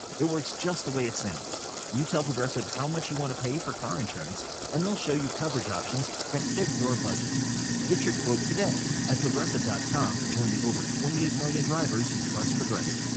It works just the way it sounds. You tell Progressive how much you want to pay for car insurance, and they'll show you coverage options that fit your budget. Get your quote today at progressive.com to join the over 28 million drivers who trust Progressive.